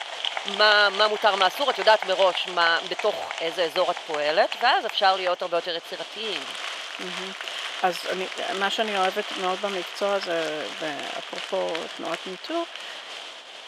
מה, מה מותר, מה אסור, את יודעת מראש בתוך איזה אזור את פועלת, ואז אפשר להיות הרבה יותר יצירתיים. Mm-hmm. אז אני, מה שאני אוהבת מאוד במקצוע הזה, ואפרופו תנועת MeToo,